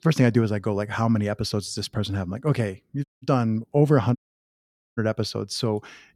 first thing I do is I go like, how many episodes does this person have? I'm like, okay, you've done over 100 episodes, so